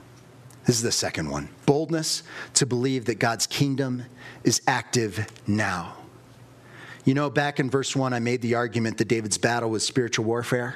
This is the second one boldness to believe that God's kingdom is active now. You know, back in verse one, I made the argument that David's battle was spiritual warfare.